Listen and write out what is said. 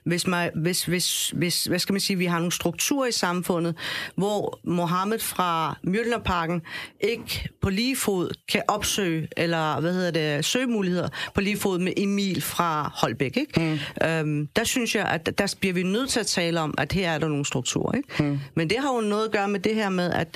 hvis, hvis, hvis, hvis hvad skal man sige, vi har nogle strukturer i samfundet, hvor Mohammed fra Mjølnerparken ikke på lige fod kan opsøge, eller hvad hedder det, søge muligheder på lige fod med Emil fra Holbæk. Ikke? Mm. Øhm, der synes jeg, at der bliver vi nødt til at tale om, at her er der nogle strukturer. Ikke? Mm. Men det har jo noget at gøre med det her med, at